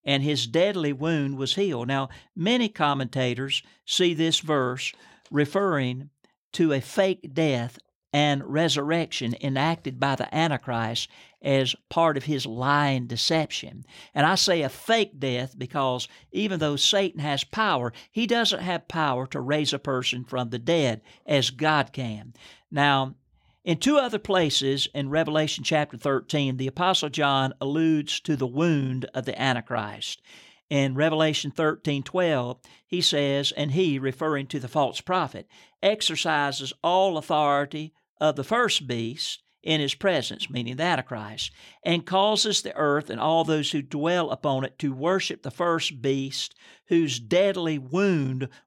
And his deadly wound was healed. Now, many commentators see this verse referring to a fake death and resurrection enacted by the Antichrist as part of his lying deception. And I say a fake death because even though Satan has power, he doesn't have power to raise a person from the dead as God can. Now, in two other places in revelation chapter thirteen the apostle john alludes to the wound of the antichrist in revelation thirteen twelve he says and he referring to the false prophet exercises all authority of the first beast in his presence meaning that antichrist and causes the earth and all those who dwell upon it to worship the first beast whose deadly wound